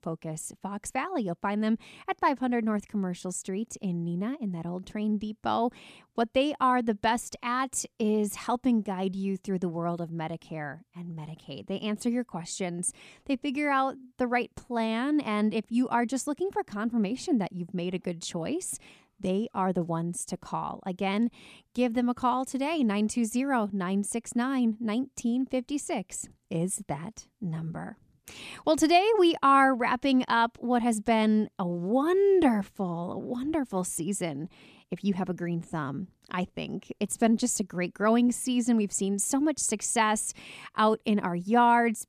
Focus Fox Valley. You'll find them at 500 North Commercial Street in Nina, in that old train depot. What they are the best at is helping guide you through the world of Medicare and Medicaid. They answer your questions, they figure out the right plan, and if you are just looking for confirmation that you've made a good choice. They are the ones to call. Again, give them a call today. 920 969 1956 is that number. Well, today we are wrapping up what has been a wonderful, wonderful season. If you have a green thumb, I think it's been just a great growing season. We've seen so much success out in our yards,